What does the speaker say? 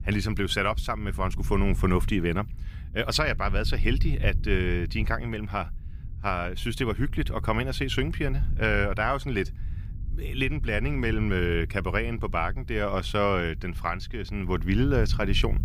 han ligesom blev sat op sammen med, for at han skulle få nogle fornuftige venner. Øh, og så har jeg bare været så heldig, at øh, de en gang imellem har har synes det var hyggeligt at komme ind og se swingpiererne. Øh, og der er jo sådan lidt lidt en blanding mellem øh, cabaret'en på bakken der, og så øh, den franske, sådan vilde tradition.